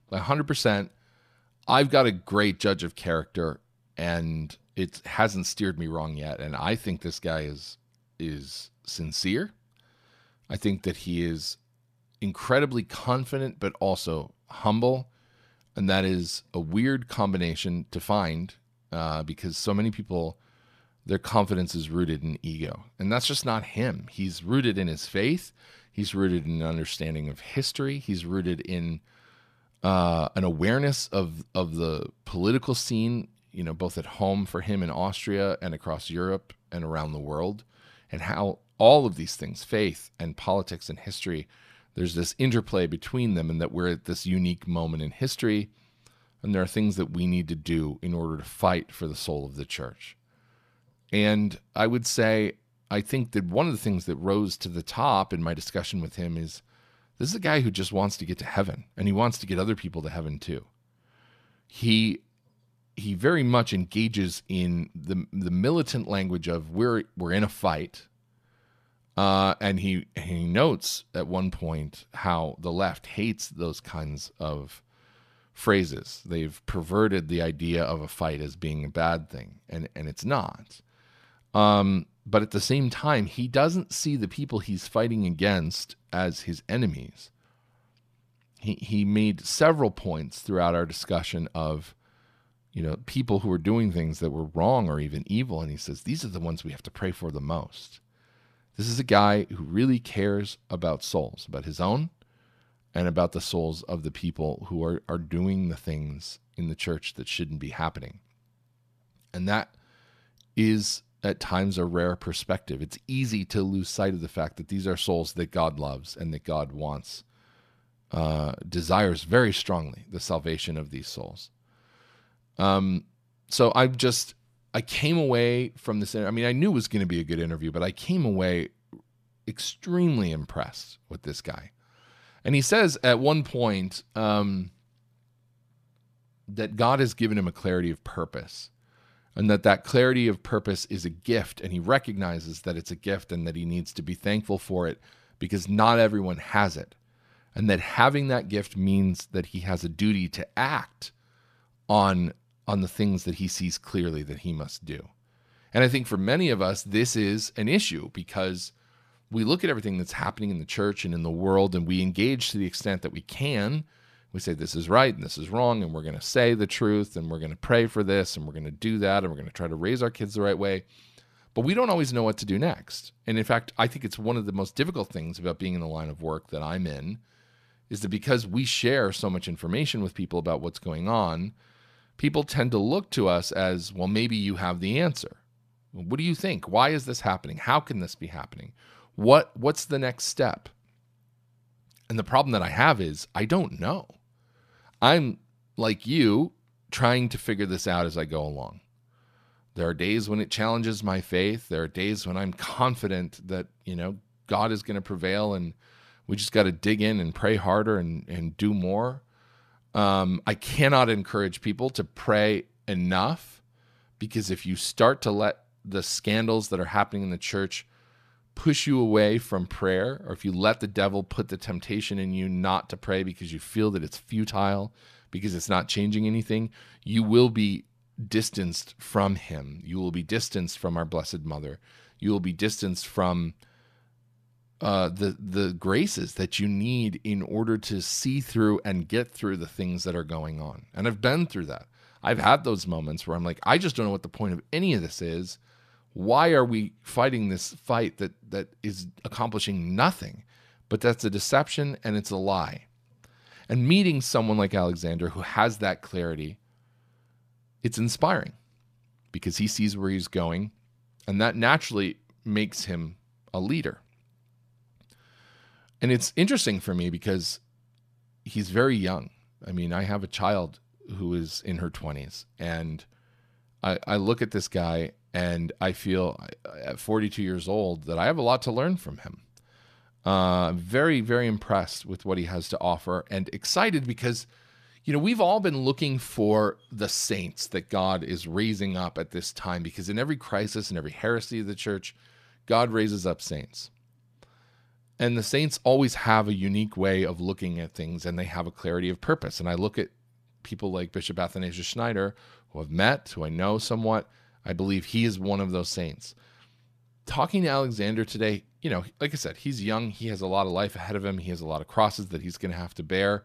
100%. I've got a great judge of character, and it hasn't steered me wrong yet and i think this guy is is sincere i think that he is incredibly confident but also humble and that is a weird combination to find uh, because so many people their confidence is rooted in ego and that's just not him he's rooted in his faith he's rooted in an understanding of history he's rooted in uh, an awareness of, of the political scene you know both at home for him in Austria and across Europe and around the world and how all of these things faith and politics and history there's this interplay between them and that we're at this unique moment in history and there are things that we need to do in order to fight for the soul of the church and i would say i think that one of the things that rose to the top in my discussion with him is this is a guy who just wants to get to heaven and he wants to get other people to heaven too he he very much engages in the the militant language of "we're we're in a fight," uh, and he he notes at one point how the left hates those kinds of phrases. They've perverted the idea of a fight as being a bad thing, and and it's not. Um, but at the same time, he doesn't see the people he's fighting against as his enemies. He he made several points throughout our discussion of. You know, people who are doing things that were wrong or even evil. And he says, these are the ones we have to pray for the most. This is a guy who really cares about souls, about his own and about the souls of the people who are, are doing the things in the church that shouldn't be happening. And that is at times a rare perspective. It's easy to lose sight of the fact that these are souls that God loves and that God wants, uh, desires very strongly the salvation of these souls. Um so I just I came away from the I mean I knew it was going to be a good interview but I came away extremely impressed with this guy. And he says at one point um that God has given him a clarity of purpose and that that clarity of purpose is a gift and he recognizes that it's a gift and that he needs to be thankful for it because not everyone has it and that having that gift means that he has a duty to act on on the things that he sees clearly that he must do. And I think for many of us, this is an issue because we look at everything that's happening in the church and in the world and we engage to the extent that we can. We say, this is right and this is wrong, and we're going to say the truth and we're going to pray for this and we're going to do that and we're going to try to raise our kids the right way. But we don't always know what to do next. And in fact, I think it's one of the most difficult things about being in the line of work that I'm in is that because we share so much information with people about what's going on. People tend to look to us as, well, maybe you have the answer. What do you think? Why is this happening? How can this be happening? What What's the next step? And the problem that I have is, I don't know. I'm like you trying to figure this out as I go along. There are days when it challenges my faith. There are days when I'm confident that you know, God is going to prevail and we just got to dig in and pray harder and, and do more. Um, I cannot encourage people to pray enough because if you start to let the scandals that are happening in the church push you away from prayer, or if you let the devil put the temptation in you not to pray because you feel that it's futile, because it's not changing anything, you will be distanced from him. You will be distanced from our Blessed Mother. You will be distanced from. Uh, the the graces that you need in order to see through and get through the things that are going on. and I've been through that. I've had those moments where I'm like, I just don't know what the point of any of this is. Why are we fighting this fight that that is accomplishing nothing but that's a deception and it's a lie. And meeting someone like Alexander who has that clarity, it's inspiring because he sees where he's going and that naturally makes him a leader and it's interesting for me because he's very young. I mean, I have a child who is in her 20s and I, I look at this guy and I feel at 42 years old that I have a lot to learn from him. Uh very very impressed with what he has to offer and excited because you know, we've all been looking for the saints that God is raising up at this time because in every crisis and every heresy of the church, God raises up saints. And the saints always have a unique way of looking at things, and they have a clarity of purpose. And I look at people like Bishop Athanasius Schneider, who I've met, who I know somewhat. I believe he is one of those saints. Talking to Alexander today, you know, like I said, he's young. He has a lot of life ahead of him. He has a lot of crosses that he's going to have to bear.